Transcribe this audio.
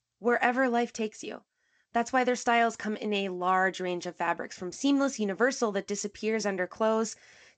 wherever life takes you. That's why their styles come in a large range of fabrics from seamless universal that disappears under clothes